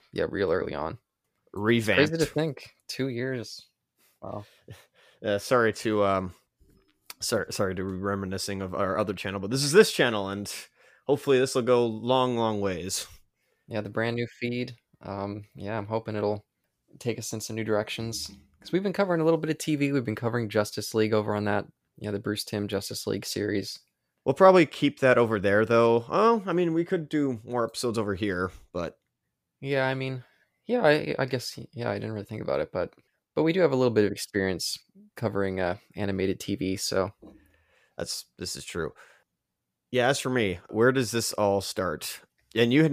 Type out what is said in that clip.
yeah real early on revamped. It's crazy to think two years wow. Yeah, sorry to um sorry, sorry to be reminiscing of our other channel but this is this channel and hopefully this will go long long ways yeah the brand new feed um, yeah i'm hoping it'll take us in some new directions 'Cause we've been covering a little bit of TV. We've been covering Justice League over on that, yeah, you know, the Bruce Tim Justice League series. We'll probably keep that over there though. Oh, well, I mean we could do more episodes over here, but Yeah, I mean yeah, I I guess yeah, I didn't really think about it, but but we do have a little bit of experience covering uh animated TV, so that's this is true. Yeah, as for me, where does this all start? And you